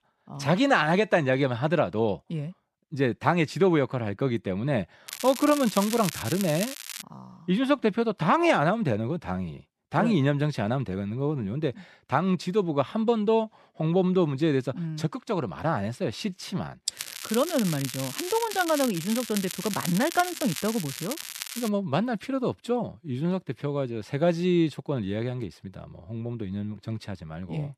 아. 자기는 안 하겠다는 이야기만 하더라도 예. 이제 당의 지도부 역할을 할거기 때문에 어 그러면 정부랑 다르네. 아. 이준석 대표도 당이 안 하면 되는 거 당이 당이 그래. 이념 정치 안 하면 되는 거거든요. 그런데 당 지도부가 한 번도 홍범도 문제에 대해서 음. 적극적으로 말을 안 했어요. 싫지만 그러면은 말이죠 한동훈 장관하고 이준석 전 대표가 만날 가능성 있다고 보세요? 그러니까 뭐 만날 필요도 없죠. 이준석 대표가 세 가지 조건을 이야기한 게 있습니다. 뭐 홍범도 인연 정치하지 말고, 예.